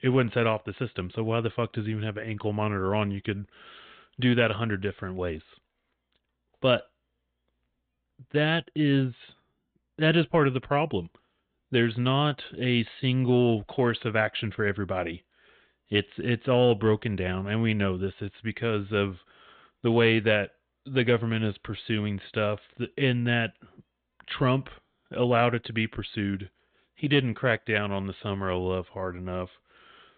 it wouldn't set off the system. So why the fuck does he even have an ankle monitor on? You could do that a hundred different ways, but that is that is part of the problem there's not a single course of action for everybody it's it's all broken down and we know this it's because of the way that the government is pursuing stuff in that trump allowed it to be pursued he didn't crack down on the summer of love hard enough